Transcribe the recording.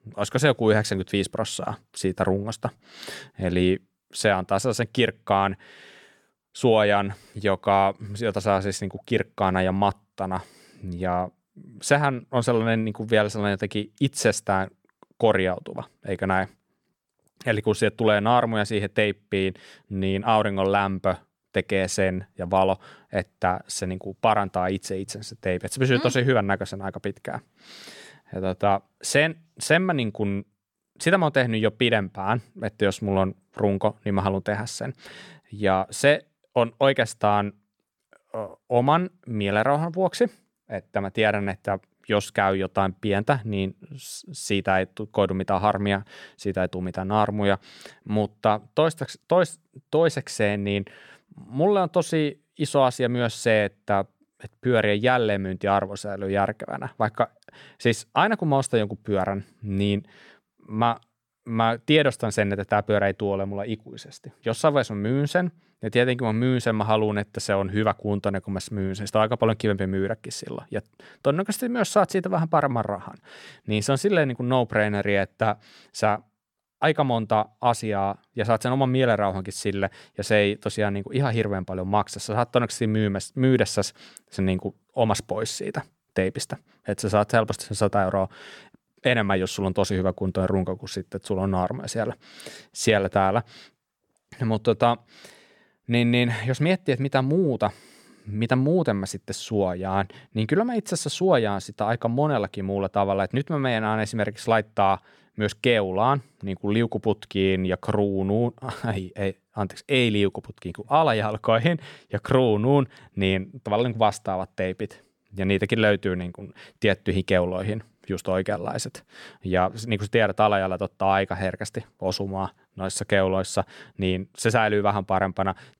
olisiko se joku 95 prosenttia siitä rungosta. Eli se antaa sellaisen kirkkaan suojan, joka, jota saa siis niin kuin kirkkaana ja mattana. Ja Sehän on sellainen, niin kuin vielä sellainen jotenkin itsestään korjautuva, eikö näin? Eli kun siihen tulee naarmuja siihen teippiin, niin auringon lämpö tekee sen ja valo, että se niin kuin parantaa itse itsensä teipiä. Se pysyy tosi hyvän näköisen aika pitkään. Ja tota, sen, sen mä, niin kuin, sitä mä oon tehnyt jo pidempään, että jos mulla on runko, niin mä haluan tehdä sen. Ja se on oikeastaan oman mielenrauhan vuoksi että mä tiedän, että jos käy jotain pientä, niin siitä ei koidu mitään harmia, siitä ei tule mitään armuja, mutta tois, toisekseen niin mulle on tosi iso asia myös se, että, että pyörien jälleen on järkevänä, vaikka siis aina kun mä ostan jonkun pyörän, niin mä mä tiedostan sen, että tämä pyörä ei tuole mulla ikuisesti. Jossain vaiheessa mä myyn sen, ja tietenkin mä myyn sen, mä haluan, että se on hyvä kuntoinen, kun mä myyn sen. Sitä on aika paljon kivempi myydäkin sillä. Ja todennäköisesti myös saat siitä vähän paremman rahan. Niin se on silleen niin kuin no-braineri, että sä aika monta asiaa, ja saat sen oman mielenrauhankin sille, ja se ei tosiaan niin kuin ihan hirveän paljon maksassa. Sä saat todennäköisesti myydessä sen niin omas pois siitä teipistä. Että sä saat helposti sen 100 euroa enemmän, jos sulla on tosi hyvä ja runko, kuin sitten, että sulla on naarmoja siellä, siellä, täällä. Mutta, että, niin, niin, jos miettii, että mitä muuta, mitä muuten mä sitten suojaan, niin kyllä mä itse asiassa suojaan sitä aika monellakin muulla tavalla. Että nyt mä meidän esimerkiksi laittaa myös keulaan, niin kuin liukuputkiin ja kruunuun, ei, ei, anteeksi, ei liukuputkiin, kuin alajalkoihin ja kruunuun, niin tavallaan niin kuin vastaavat teipit. Ja niitäkin löytyy niin kuin tiettyihin keuloihin, just oikeanlaiset. Ja niin kuin se tiedät, alajalla että ottaa aika herkästi osumaa noissa keuloissa, niin se säilyy vähän parempana.